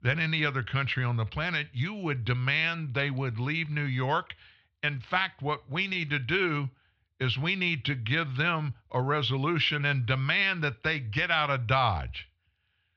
than any other country on the planet you would demand they would leave new york in fact what we need to do is we need to give them a resolution and demand that they get out of Dodge.